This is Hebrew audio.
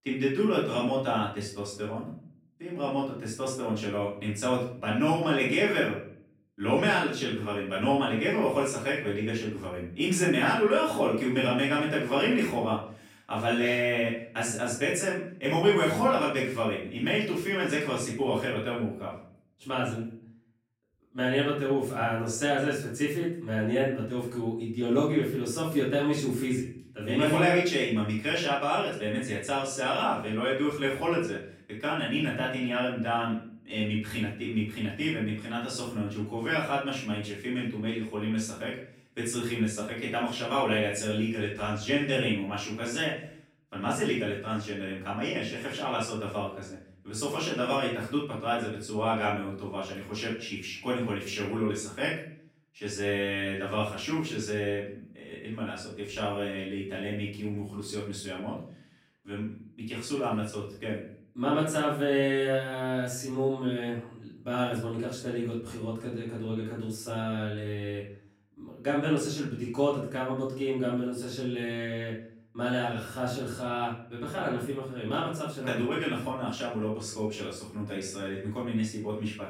תמדדו לו את רמות הטסטוסטרון, ואם רמות הטסטוסטרון שלו נמצאות בנורמה לגבר, לא מעל של גברים, בנורמה לגבר הוא יכול לשחק בליגה של גברים. אם זה מעל הוא לא יכול, כי הוא מרמה גם את הגברים לכאורה. אבל אז בעצם, הם אומרים הוא יכול, אבל בגברים. אם מייל טו פימאל זה כבר סיפור אחר, יותר מורכב. שמע, זה מעניין בטירוף, הנושא הזה ספציפית מעניין בטירוף, כי הוא אידיאולוגי ופילוסופי יותר משהוא פיזי. אני יכול להגיד שעם המקרה שהיה בארץ, באמת זה יצר סערה, ולא ידעו איך לאכול את זה. וכאן אני נתתי נייר עמדה. מבחינתי, מבחינתי ומבחינת הסוכנות שהוא קובע חד משמעית שפימיל טומייל יכולים לשחק וצריכים לשחק. הייתה מחשבה אולי לייצר ליגה לטרנסג'נדרים או משהו כזה, אבל מה זה ליגה לטרנסג'נדרים? כמה יש? איך אפשר לעשות דבר כזה? ובסופו של דבר ההתאחדות פתרה את זה בצורה גם מאוד טובה, שאני חושב שקודם כל אפשרו לו לשחק, שזה דבר חשוב, שזה אין מה לעשות, אי אפשר להתעלם מקיום אוכלוסיות מסוימות, והם להמלצות, כן. מה המצב הסימום אה, אה, בארץ? בואו ניקח שתי ליגות בחירות כדורגל, כדורסל, אה, גם בנושא של בדיקות, עד כמה בודקים, גם בנושא של אה, מה להערכה שלך, ובכלל ענפים אחרים. מה המצב שלנו? כדורגל נכון לעכשיו הוא לא בסקופ של הסוכנות הישראלית, מכל מיני סיבות